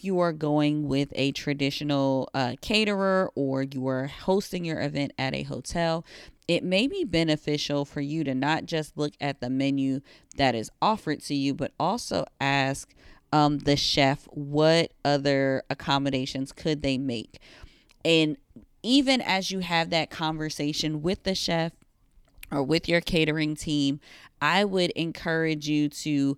you are going with a traditional uh, caterer or you are hosting your event at a hotel, it may be beneficial for you to not just look at the menu that is offered to you, but also ask um, the chef what other accommodations could they make. And even as you have that conversation with the chef or with your catering team i would encourage you to